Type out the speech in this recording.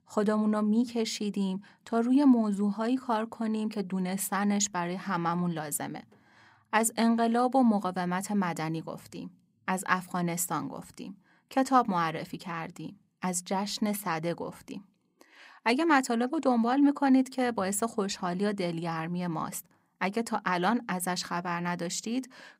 خودمون رو می تا روی موضوعهایی کار کنیم که دونستنش برای هممون لازمه. از انقلاب و مقاومت مدنی گفتیم از افغانستان گفتیم کتاب معرفی کردیم از جشن صده گفتیم اگه مطالب رو دنبال میکنید که باعث خوشحالی و دلگرمی ماست اگه تا الان ازش خبر نداشتید